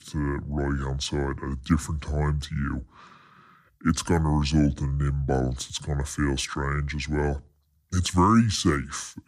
to the right-hand side at a different time to you, it's going to result in an imbalance. It's going to feel strange as well. It's very safe.